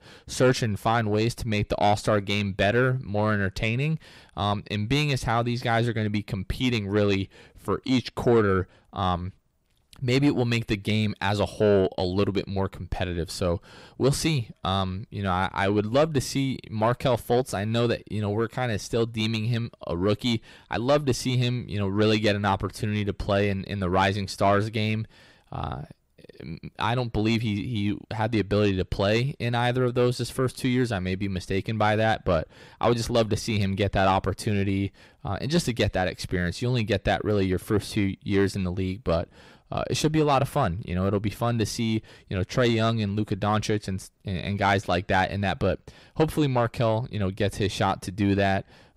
search and find ways to make the All Star game better, more entertaining. Um, and being as how these guys are going to be competing really for each quarter. Um, maybe it will make the game as a whole a little bit more competitive. so we'll see. Um, you know, I, I would love to see markel fultz. i know that, you know, we're kind of still deeming him a rookie. i'd love to see him, you know, really get an opportunity to play in, in the rising stars game. Uh, i don't believe he, he had the ability to play in either of those his first two years. i may be mistaken by that, but i would just love to see him get that opportunity uh, and just to get that experience. you only get that really your first two years in the league, but. Uh, it should be a lot of fun, you know. It'll be fun to see, you know, Trey Young and Luka Doncic and and guys like that and that. But hopefully, markell you know, gets his shot to do that.